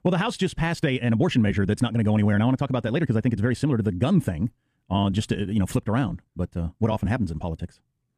Well, the House just passed a an abortion measure that's not going to go anywhere, and I want to talk about that later because I think it's very similar to the gun thing, uh, just to, you know, flipped around. But uh, what often happens in politics?